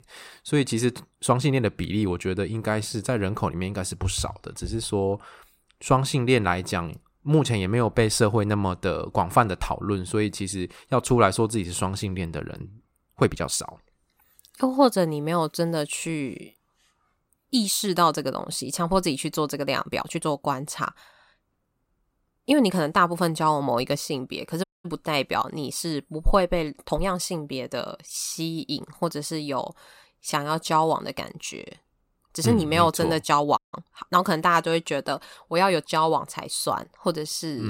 。所以其实双性恋的比例，我觉得应该是在人口里面应该是不少的，只是说双性恋来讲，目前也没有被社会那么的广泛的讨论，所以其实要出来说自己是双性恋的人会比较少。又或者你没有真的去。意识到这个东西，强迫自己去做这个量表，去做观察，因为你可能大部分交往某一个性别，可是不代表你是不会被同样性别的吸引，或者是有想要交往的感觉，只是你没有真的交往，嗯、然后可能大家就会觉得我要有交往才算，或者是